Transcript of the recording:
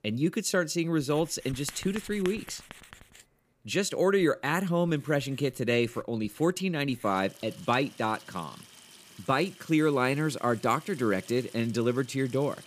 and you could start seeing results in just two to three weeks. Just order your at home impression kit today for only $14.95 at bite.com. Bite clear liners are doctor directed and delivered to your door.